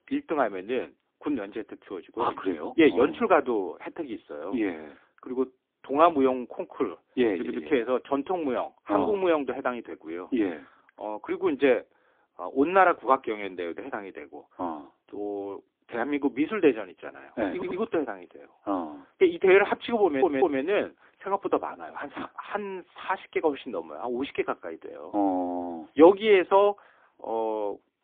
1등 하면은 군 면제 혜택 주어지고 아, 그래요? 예 어. 연출가도 혜택이 있어요. 예. 그리고 동아무용 콩쿨 예, 예. 이렇게 해서 전통무용, 어. 한국무용도 해당이 되고요. 예. 어 그리고 이제 온 나라 국악 경연 대회도 해당이 되고 어. 또 대한민국 미술 대전 있잖아요. 예. 이것도 해당이 돼요. 어. 그러니까 이 대회를 합치고 보면은 생각보다 많아요. 한한 사십 개가 훨씬 넘어요. 한5 0개 가까이 돼요. 어. 여기에서 어.